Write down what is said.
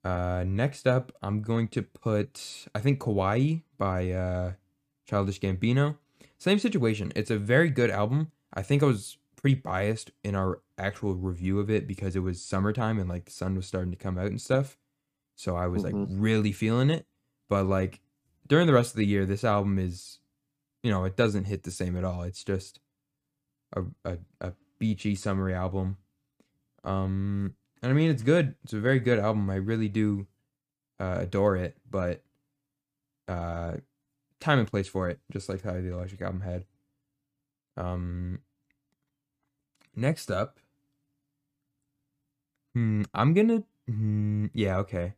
uh next up i'm going to put i think Kawaii by uh childish gambino same situation. It's a very good album. I think I was pretty biased in our actual review of it because it was summertime and like the sun was starting to come out and stuff. So I was mm-hmm. like really feeling it. But like during the rest of the year, this album is, you know, it doesn't hit the same at all. It's just a, a, a beachy, summery album. Um And I mean, it's good. It's a very good album. I really do uh, adore it. But. Uh, Time and place for it, just like how the Electric Album had. Um, next up, hmm, I'm gonna, hmm, yeah, okay.